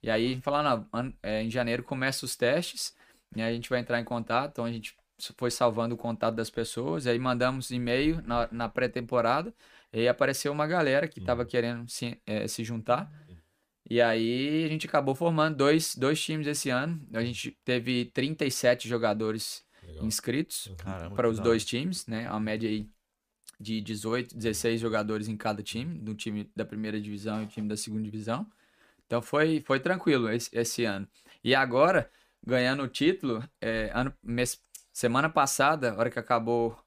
e aí a é, em janeiro começa os testes e aí a gente vai entrar em contato então a gente foi salvando o contato das pessoas e aí mandamos e-mail na, na pré-temporada e aí apareceu uma galera que estava uhum. querendo se, é, se juntar uhum. e aí a gente acabou formando dois, dois times esse ano a gente teve 37 jogadores Legal. inscritos para os bom. dois times né a média aí de 18 16 uhum. jogadores em cada time do time da primeira divisão e do time da segunda divisão então foi, foi tranquilo esse, esse ano e agora ganhando o título é, ano, mês, semana passada hora que acabou